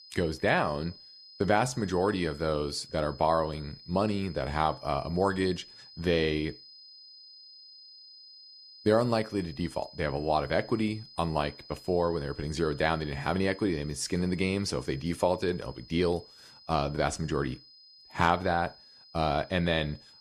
goes down, the vast majority of those that are borrowing money that have a mortgage, they they're unlikely to default. They have a lot of equity, unlike before when they were putting zero down. They didn't have any equity. They have skin in the game, so if they defaulted, no big deal. Uh, the vast majority have that, uh, and then